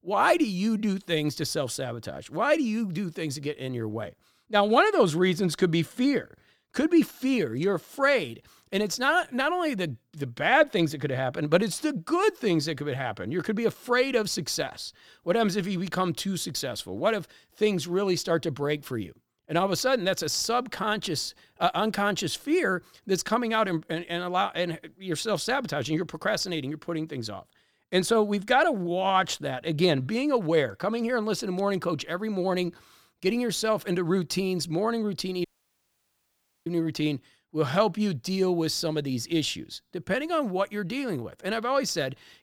Why do you do things to self-sabotage? Why do you do things to get in your way? Now, one of those reasons could be fear. Could be fear. You're afraid. And it's not not only the, the bad things that could happen, but it's the good things that could happen. You could be afraid of success. What happens if you become too successful? What if things really start to break for you? And all of a sudden, that's a subconscious, uh, unconscious fear that's coming out and, and, and, allow, and you're self sabotaging. You're procrastinating, you're putting things off. And so we've got to watch that. Again, being aware, coming here and listening to Morning Coach every morning, getting yourself into routines, morning routine, evening routine will help you deal with some of these issues depending on what you're dealing with and i've always said